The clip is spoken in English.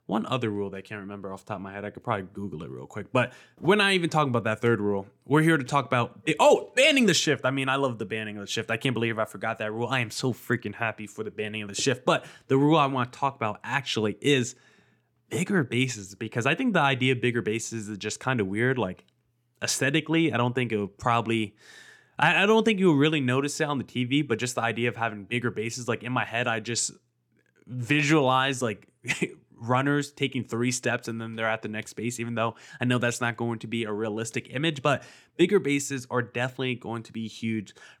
one other rule that I can't remember off the top of my head, I could probably Google it real quick, but we're not even talking about that third rule. We're here to talk about, it. oh, banning the shift. I mean, I love the banning of the shift. I can't believe I forgot that rule. I am so freaking happy for the banning of the shift, but the rule I want to talk about actually is bigger bases because I think the idea of bigger bases is just kind of weird, like, aesthetically, I don't think it would probably, I don't think you would really notice it on the TV, but just the idea of having bigger bases, like, in my head, I just visualize, like... Runners taking three steps and then they're at the next base, even though I know that's not going to be a realistic image. But bigger bases are definitely going to be huge